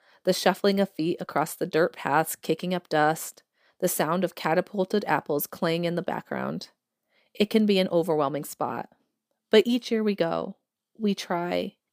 the shuffling of feet across the dirt paths kicking up dust. The sound of catapulted apples clang in the background. It can be an overwhelming spot. But each year we go, we try,